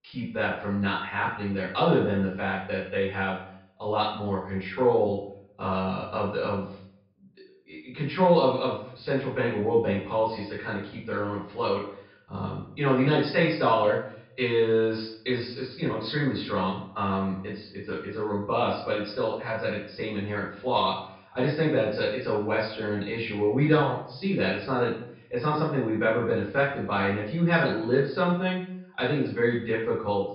keep that from not happening there, other than the fact that they have a lot more control uh, of of control of of central bank and World Bank policies to kind of keep their own afloat. Um, you know, the United States dollar is is, is you know extremely strong. Um, it's it's a it's a robust, but it still has that same inherent flaw. I just think that it's a it's a Western issue where we don't see that. It's not an it's not something we've ever been affected by. And if you haven't lived something, I think it's very difficult